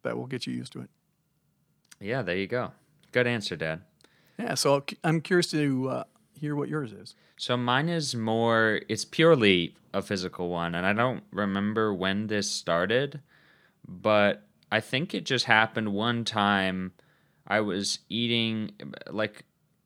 that will get you used to it yeah, there you go. good answer, dad yeah, so I'll, I'm curious to. Uh, Hear what yours is. So mine is more, it's purely a physical one. And I don't remember when this started, but I think it just happened one time. I was eating like